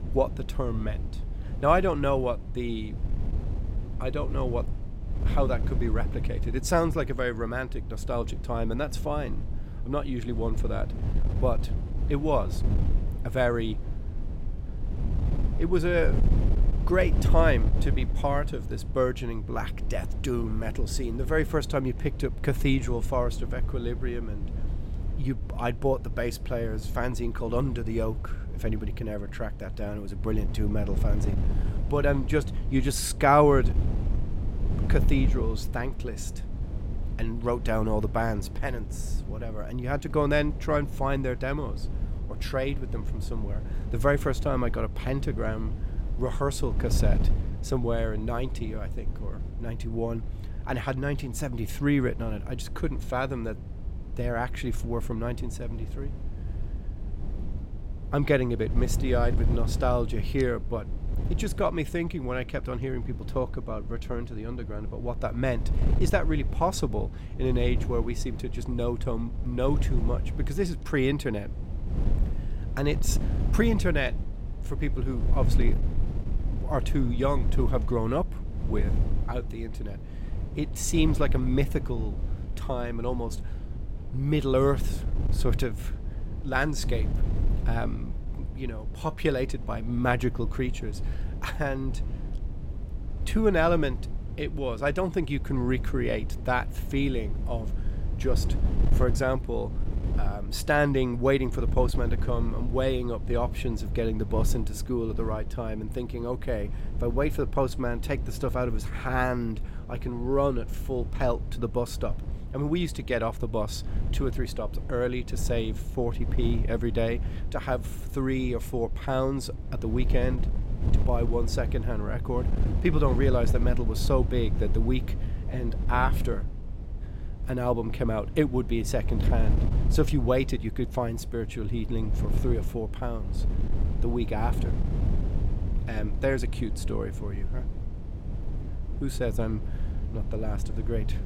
what the term meant now i don't know what the i don't know what how that could be replicated it sounds like a very romantic nostalgic time and that's fine i'm not usually one for that but it was a very it was a great time to be part of this burgeoning black death doom metal scene the very first time you picked up cathedral forest of equilibrium and I bought the bass players' fanzine called Under the Oak, if anybody can ever track that down. It was a brilliant doom metal fanzine. But um, just you just scoured Cathedral's thank list and wrote down all the bands, penance, whatever. And you had to go and then try and find their demos or trade with them from somewhere. The very first time I got a Pentagram rehearsal cassette somewhere in 90, I think, or 91, and it had 1973 written on it. I just couldn't fathom that. They're actually four from 1973. I'm getting a bit misty-eyed with nostalgia here, but it just got me thinking when I kept on hearing people talk about Return to the Underground, about what that meant. Is that really possible in an age where we seem to just know, to, know too much? Because this is pre-internet. And it's pre-internet for people who obviously are too young to have grown up without the internet. It seems like a mythical time and almost... Middle Earth sort of landscape, um, you know, populated by magical creatures, and to an element it was. I don't think you can recreate that feeling of just, for example, um, standing waiting for the postman to come and weighing up the options of getting the bus into school at the right time and thinking, okay, if I wait for the postman, take the stuff out of his hand, I can run at full pelt to the bus stop i mean, we used to get off the bus two or three stops early to save 40p every day to have three or four pounds at the weekend to buy one second-hand record. people don't realise that metal was so big that the week and after an album came out, it would be second-hand. so if you waited, you could find spiritual healing for three or four pounds the week after. and um, there's a cute story for you, huh? who says i'm not the last of the great